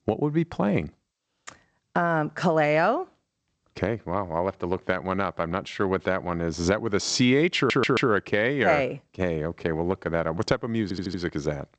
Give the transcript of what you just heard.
what would be playing um kaleo okay well i'll have to look that one up i'm not sure what that one is is that with a C-H or a k, or? k. k okay okay will look at that up. what type of music is that